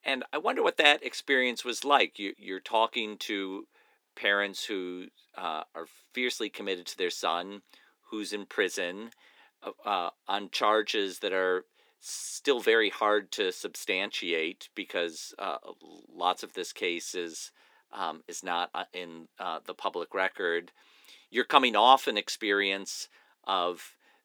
and I wonder what that experience was like. You, you're talking to parents who uh, are fiercely committed to their son, who's in prison uh, uh, on charges that are still very hard to substantiate because uh, lots of this case is, um, is not in uh, the public record. You're coming off an experience of